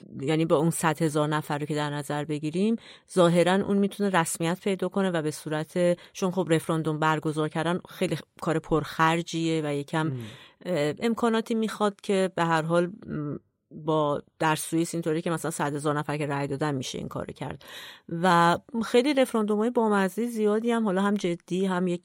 یعنی با اون صد هزار نفر رو که در نظر بگیریم ظاهرا اون میتونه رسمیت پیدا کنه و به صورت چون خب رفراندوم برگزار کردن خیلی کار پرخرجیه و یکم امکاناتی میخواد که به هر حال با در سوئیس اینطوری که مثلا صد هزار نفر که رأی دادن میشه این کارو کرد و خیلی رفراندوم های بامزی زیادی هم حالا هم جدی هم